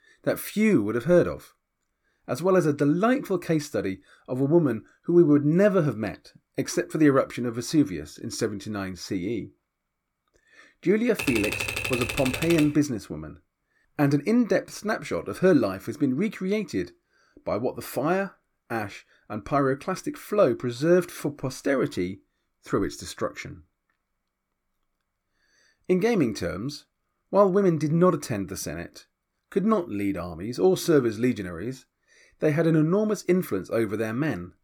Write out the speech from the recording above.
That few would have heard of, as well as a delightful case study of a woman who we would never have met except for the eruption of Vesuvius in 79 CE. Julia Felix was a Pompeian businesswoman, and an in depth snapshot of her life has been recreated by what the fire, ash, and pyroclastic flow preserved for posterity through its destruction. In gaming terms, while women did not attend the Senate, could not lead armies or serve as legionaries. They had an enormous influence over their men